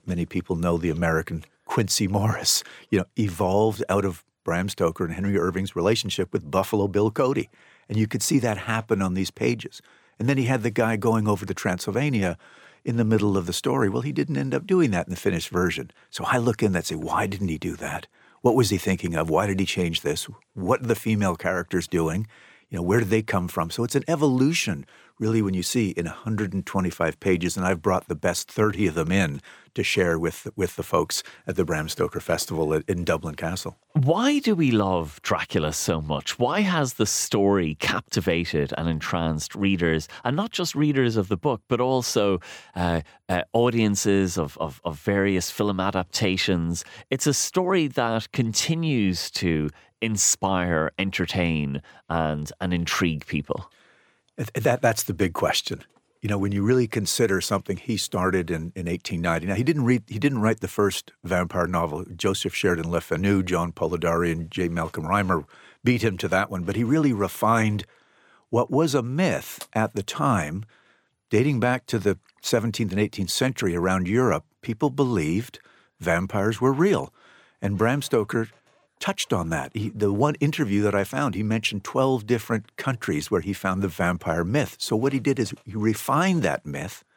many people know the American Quincy Morris you know evolved out of Bram Stoker and Henry Irving's relationship with Buffalo Bill Cody. And you could see that happen on these pages. And then he had the guy going over to Transylvania in the middle of the story. Well, he didn't end up doing that in the finished version. So I look in that and say, why didn't he do that? What was he thinking of? Why did he change this? What are the female characters doing? You know where do they come from? So it's an evolution, really, when you see in one hundred and twenty five pages, and I've brought the best thirty of them in to share with, with the folks at the Bram Stoker Festival in Dublin Castle. Why do we love Dracula so much? Why has the story captivated and entranced readers and not just readers of the book but also uh, uh, audiences of of of various film adaptations. It's a story that continues to Inspire, entertain, and, and intrigue people? That, that's the big question. You know, when you really consider something he started in, in 1890. Now, he didn't, read, he didn't write the first vampire novel. Joseph Sheridan Le Fanu, John Polidari, and J. Malcolm Reimer beat him to that one. But he really refined what was a myth at the time, dating back to the 17th and 18th century around Europe. People believed vampires were real. And Bram Stoker. Touched on that. He, the one interview that I found, he mentioned twelve different countries where he found the vampire myth. So what he did is he refined that myth,